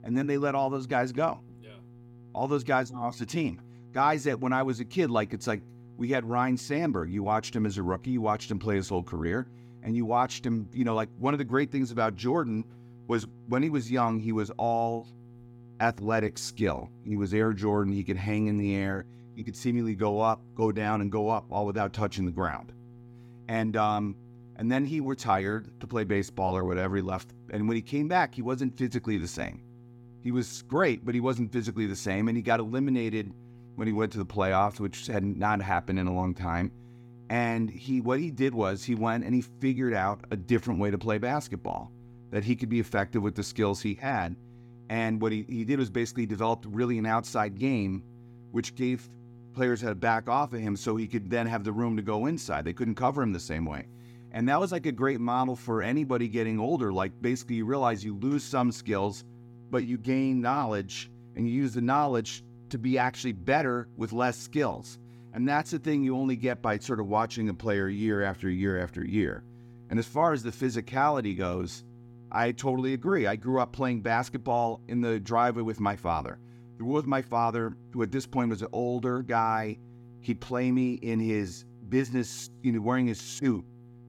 and then they let all those guys go. Yeah, all those guys off the team. Guys that when I was a kid, like it's like we had Ryan Sandberg. You watched him as a rookie. You watched him play his whole career, and you watched him. You know, like one of the great things about Jordan was when he was young, he was all athletic skill. He was Air Jordan. He could hang in the air. He could seemingly go up, go down, and go up all without touching the ground. And um, and then he retired to play baseball or whatever, he left and when he came back, he wasn't physically the same. He was great, but he wasn't physically the same. And he got eliminated when he went to the playoffs, which had not happened in a long time. And he what he did was he went and he figured out a different way to play basketball, that he could be effective with the skills he had. And what he, he did was basically developed really an outside game which gave Players had to back off of him so he could then have the room to go inside. They couldn't cover him the same way. And that was like a great model for anybody getting older. Like, basically, you realize you lose some skills, but you gain knowledge and you use the knowledge to be actually better with less skills. And that's the thing you only get by sort of watching a player year after year after year. And as far as the physicality goes, I totally agree. I grew up playing basketball in the driveway with my father. With my father, who at this point was an older guy, he'd play me in his business, you know, wearing his suit